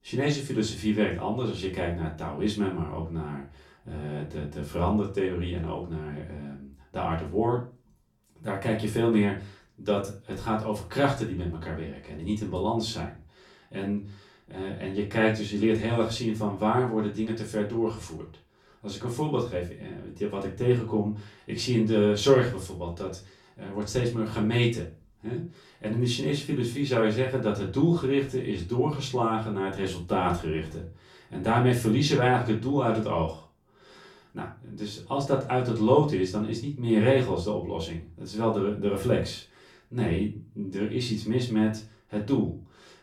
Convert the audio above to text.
Chinese filosofie werkt anders als je kijkt naar Taoïsme, maar ook naar uh, de, de verandertheorie en ook naar de uh, Art of War. Daar kijk je veel meer dat het gaat over krachten die met elkaar werken en die niet in balans zijn. En, uh, en je kijkt dus, je leert heel erg zien van waar worden dingen te ver doorgevoerd. Als ik een voorbeeld geef, wat ik tegenkom, ik zie in de zorg bijvoorbeeld, dat er wordt steeds meer gemeten. En in de Chinese filosofie zou je zeggen dat het doelgerichte is doorgeslagen naar het resultaatgerichte. En daarmee verliezen we eigenlijk het doel uit het oog. Nou, dus als dat uit het lood is, dan is niet meer regels de oplossing. Dat is wel de, de reflex. Nee, er is iets mis met het doel.